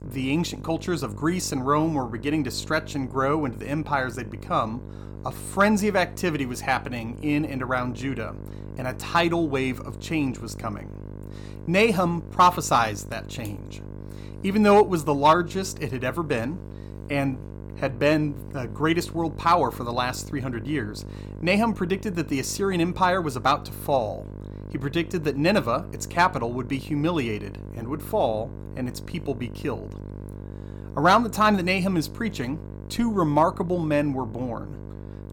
the ancient cultures of Greece and Rome were beginning to stretch and grow into the empires they'd become, a frenzy of activity was happening in and around Judah, and a tidal wave of change was coming. Nahum prophesied that change. Even though it was the largest it had ever been, and had been the greatest world power for the last 300 years, Nahum predicted that the Assyrian Empire was about to fall. He predicted that Nineveh, its capital, would be humiliated and would fall, and its people be killed. Around the time that Nahum is preaching, two remarkable men were born.